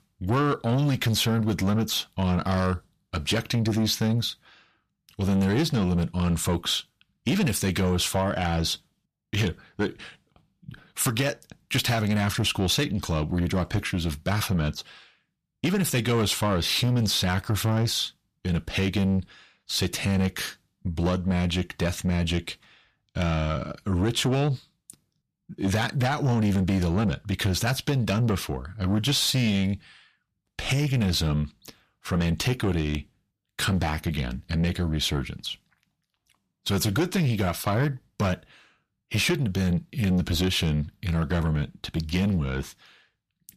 we're only concerned with limits on our, Objecting to these things, well, then there is no limit on folks. Even if they go as far as you know, they, forget just having an after-school Satan club where you draw pictures of Baphomets, even if they go as far as human sacrifice in a pagan, satanic, blood magic, death magic uh, ritual, that that won't even be the limit because that's been done before. And we're just seeing paganism. From antiquity, come back again and make a resurgence. So it's a good thing he got fired, but he shouldn't have been in the position in our government to begin with.